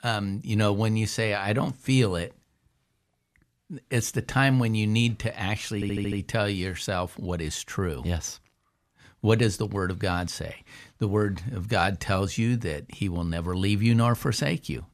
um, you know, when you say, I don't feel it, it's the time when you need to actually tell yourself what is true. Yes. What does the Word of God say? The word of God tells you that He will never leave you nor forsake you.